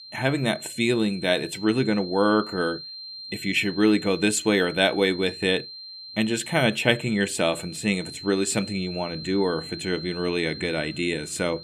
having that feeling that it's really going to work or if you should really go this way or that way with it and just kind of checking yourself and seeing if it's really something you want to do or if it's really a good idea. So,